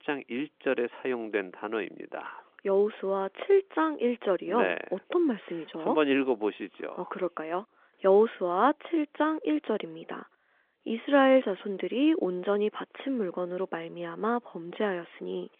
7장 1절에 사용된 단어입니다. 여호수아 7장 1절이요? 네. 어떤 말씀이죠? 한번 읽어보시죠. 어, 그럴까요? 여호수아 7장 1절입니다. 이스라엘 자손들이 온전히 받친 물건으로 말미암아 범죄하였으니